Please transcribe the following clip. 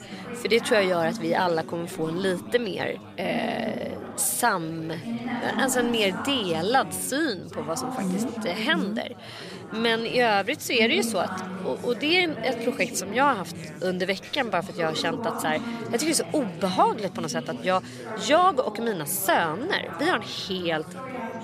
För det tror jag gör att vi alla kommer få en lite mer eh, sam... Alltså en mer delad syn på vad som mm. faktiskt eh, händer. Mm. Men i övrigt så är det ju så att och det är ett projekt som jag har haft under veckan bara för att jag har känt att så här. Jag tycker det är så obehagligt på något sätt att jag, jag och mina söner, vi har en helt,